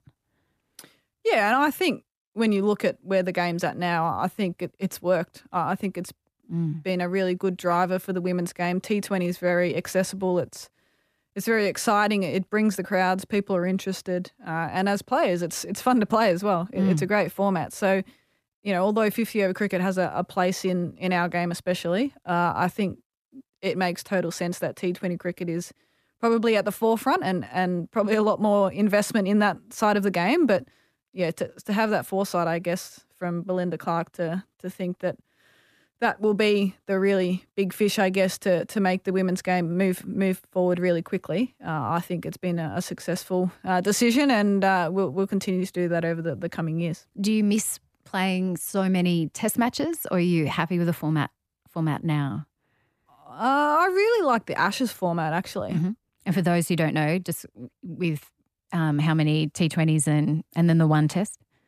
Yeah, and I think. When you look at where the game's at now, I think it, it's worked. Uh, I think it's mm. been a really good driver for the women's game. T Twenty is very accessible. It's it's very exciting. It brings the crowds. People are interested, uh, and as players, it's it's fun to play as well. It, mm. It's a great format. So, you know, although fifty over cricket has a, a place in in our game, especially, uh, I think it makes total sense that T Twenty cricket is probably at the forefront and and probably a lot more investment in that side of the game, but. Yeah, to, to have that foresight, I guess, from Belinda Clark to to think that that will be the really big fish, I guess, to to make the women's game move move forward really quickly. Uh, I think it's been a, a successful uh, decision, and uh, we'll, we'll continue to do that over the, the coming years. Do you miss playing so many Test matches, or are you happy with the format format now? Uh, I really like the Ashes format, actually. Mm-hmm. And for those who don't know, just with. Um, how many T20s and and then the one test?